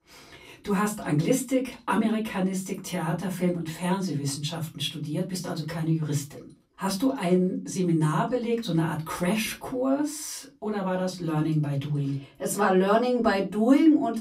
Du hast Anglistik, Amerikanistik, Theater, Film und Fernsehwissenschaften studiert, bist also keine Juristin. Hast du ein Seminar belegt, so eine Art Crashkurs oder war das Learning by Doing? Es war Learning by Doing und